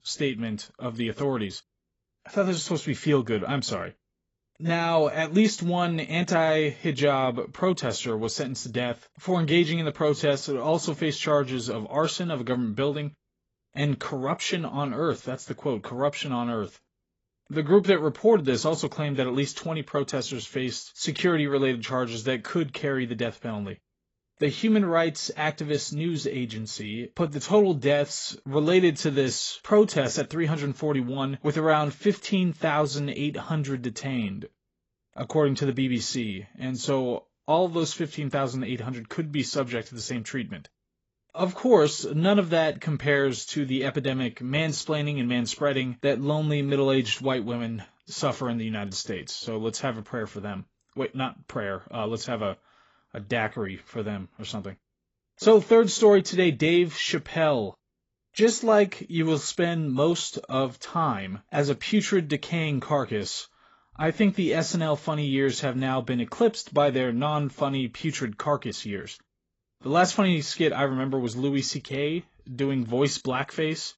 statement of the authorities? I thought this was supposed to be feel good. I'm sorry. Now, at least one anti hijab protester was sentenced to death for engaging in the protests. It also faced charges of arson of a government building and corruption on earth. That's the quote corruption on earth. The group that reported this also claimed that at least 20 protesters faced security related charges that could carry the death penalty the human rights activist news agency put the total deaths related to this protest at 341 with around 15800 detained according to the bbc and so all of those 15800 could be subject to the same treatment of course none of that compares to the epidemic mansplaining and manspreading that lonely middle-aged white women suffer in the united states so let's have a prayer for them wait not prayer uh, let's have a a daiquiri for them or something. So, third story today Dave Chappelle. Just like you will spend most of time as a putrid, decaying carcass, I think the SNL funny years have now been eclipsed by their non funny, putrid carcass years. The last funny skit I remember was Louis C.K. doing voice blackface